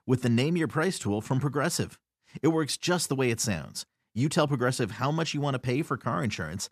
with the Name Your Price tool from Progressive. It works just the way it sounds. You tell Progressive how much you want to pay for car insurance,